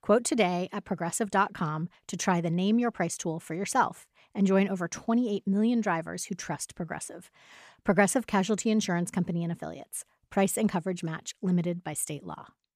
Quote today at progressive.com to try the name your price tool for yourself and join over 28 million drivers who trust Progressive. Progressive Casualty Insurance Company and Affiliates. Price and coverage match limited by state law.